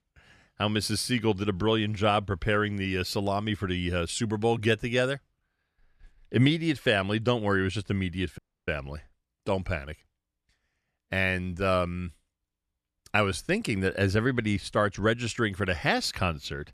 how mrs siegel did a brilliant job preparing the uh, salami for the uh, super bowl get together immediate family don't worry it was just immediate family don't panic and um i was thinking that as everybody starts registering for the hass concert